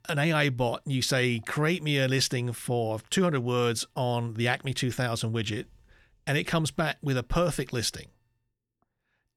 an ai bot you say create me a listing for 200 words on the acme 2000 widget and it comes back with a perfect listing